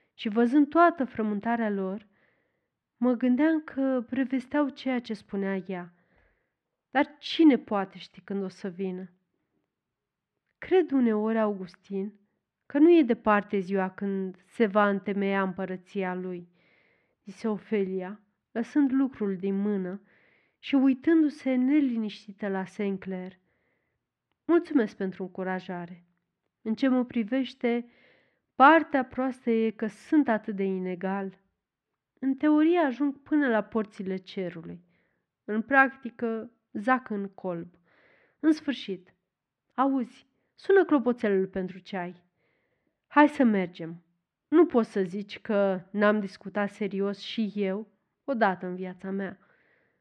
și văzând toată frământarea lor, Mă gândeam că prevesteau ceea ce spunea ea. Dar cine poate ști când o să vină? Cred uneori, Augustin, că nu e departe ziua când se va întemeia împărăția lui, zise Ofelia, lăsând lucrul din mână și uitându-se neliniștită la Saint Mulțumesc pentru încurajare. În ce mă privește, partea proastă e că sunt atât de inegal în teorie ajung până la porțile cerului. În practică, zac în colb. În sfârșit, auzi, sună clopoțelul pentru ceai. Hai să mergem. Nu poți să zici că n-am discutat serios și eu odată în viața mea.